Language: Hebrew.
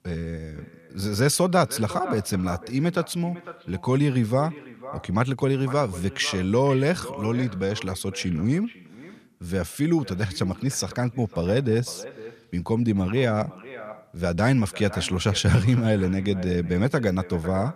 זה, זה סוד ההצלחה בעצם, להתאים את עצמו לכל יריבה, או כמעט לכל יריבה, וכשלא הולך, לא להתבייש לעשות שינויים, ואפילו, אתה יודע, כשמכניס שחקן כמו פרדס, במקום דימריה, ועדיין מפקיע את השלושה שערים האלה נגד באמת הגנה טובה,